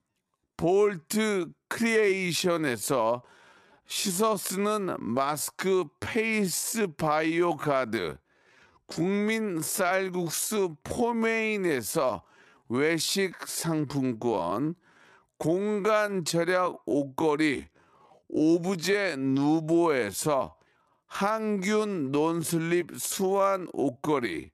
볼트 크리에이션에서 씻어 쓰는 마스크 페이스 바이오 가드. 국민 쌀국수 포메인에서 외식 상품권. 공간 절약 옷걸이. 오브제 누보에서 항균 논슬립 수환 옷걸이.